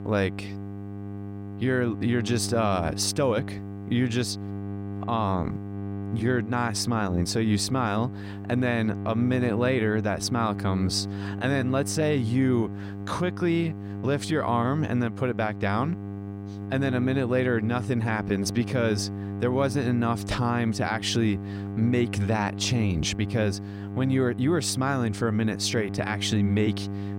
like you're you're just uh stoic. You're just um you're not smiling. So you smile, and then a minute later, that smile comes. And then let's say you quickly lift your arm and then put it back down. And then a minute later, nothing happens because there wasn't enough time to actually make that change because when you were you were smiling for a minute straight to actually make